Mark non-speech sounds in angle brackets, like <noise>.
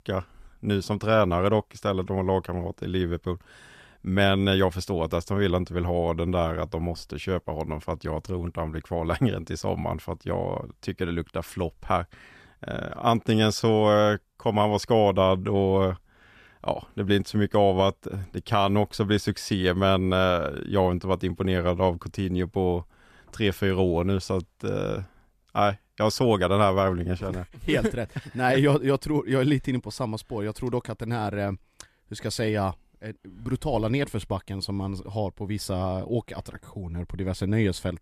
Nu som tränare dock istället, de var lagkamrater i Liverpool. Men jag förstår att Aston Villa inte vill ha den där, att de måste köpa honom för att jag tror inte han blir kvar längre än till sommaren för att jag tycker det luktar flopp här. Uh, antingen så kommer han vara skadad och uh, ja det blir inte så mycket av att det kan också bli succé men uh, jag har inte varit imponerad av Coutinho på 3-4 år nu så att, uh, nej jag såg den här värvlingen känner jag. <laughs> <laughs> Helt rätt, nej jag, jag tror, jag är lite inne på samma spår, jag tror dock att den här, eh, hur ska jag säga brutala nedförsbacken som man har på vissa åkattraktioner på diverse